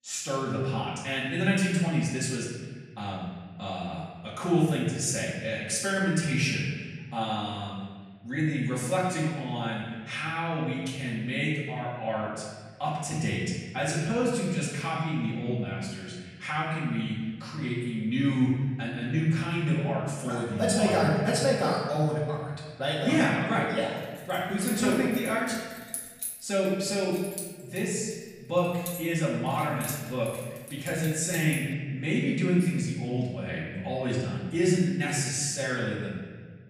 stir the pot? And in the 1920s this was um uh a cool thing to say. Experimentation. Um, really reflecting on how we can make our art up to date as opposed to just copying the old masters. How can we create a new a, a new kind of art for right. the let's make our day. let's make our own art, right? Like yeah, we, right, yeah. Right. Who's improving so, the art? So so this book is a modernist book because it's saying maybe doing things the old way we've always done isn't necessarily the